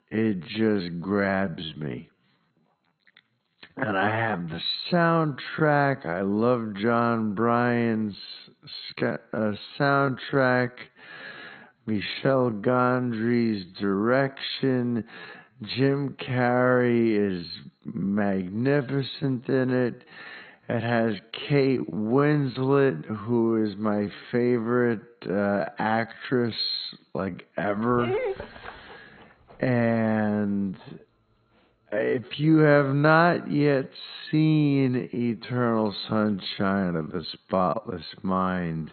it just grabs me. And I have the soundtrack. I love John Bryan's sc- uh, soundtrack, Michelle Gondry's direction. Jim Carrey is magnificent in it. It has Kate Winslet, who is my favorite uh, actress like ever. And if you have not yet seen Eternal Sunshine of the Spotless Mind,